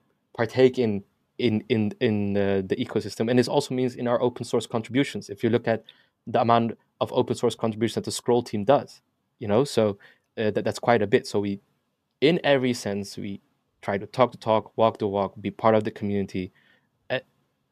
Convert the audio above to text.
partake in in in in the, the ecosystem, and this also means in our open source contributions. If you look at the amount of open source contributions that the Scroll team does, you know, so uh, that that's quite a bit. So we, in every sense, we try to talk to talk, walk the walk, be part of the community,